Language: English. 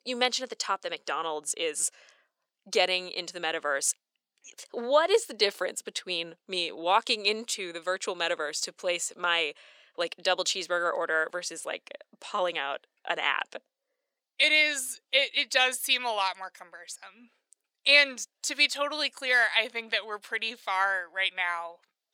you mentioned at the top that McDonald's is getting into the metaverse. What is the difference between me walking into the virtual metaverse to place my like double cheeseburger order versus like pulling out an app. It is. It, it does seem a lot more cumbersome. And to be totally clear, I think that we're pretty far right now.